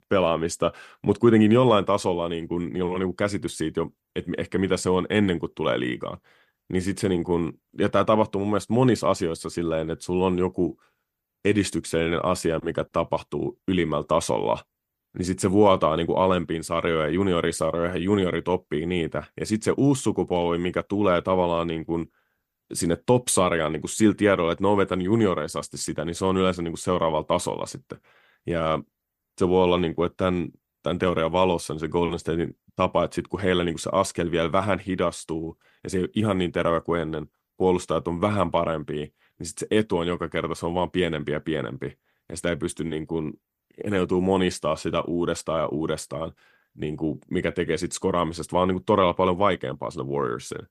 pelaamista, mutta kuitenkin jollain tasolla niillä on kuin, niin kuin käsitys siitä jo, että ehkä mitä se on ennen kuin tulee liigaan. Niin sit se, niin kuin, ja tämä tapahtuu mun mielestä monissa asioissa silleen, että sulla on joku edistyksellinen asia, mikä tapahtuu ylimmällä tasolla, niin sitten se vuotaa niin kuin alempiin sarjoihin, juniorisarjoihin, juniorit oppii niitä, ja sitten se uusi sukupolvi, mikä tulee tavallaan niin sinne top-sarjaan niin sillä tiedolla, että ne on junioreissa asti sitä, niin se on yleensä niin kuin seuraavalla tasolla sitten. Ja se voi olla, niin kuin, että tämän, tämän teorian valossa niin se Golden Statein tapa, että sitten kun heillä niin kuin se askel vielä vähän hidastuu, ja se ei ole ihan niin terävä kuin ennen, puolustajat on vähän parempi, niin sit se etu on joka kerta, se on vaan pienempi ja pienempi. Ja sitä ei pysty, niin kuin, ne joutuu monistaa sitä uudestaan ja uudestaan, niin kuin mikä tekee sitten skoraamisesta vaan on niin kuin todella paljon vaikeampaa sinne Warriorsin.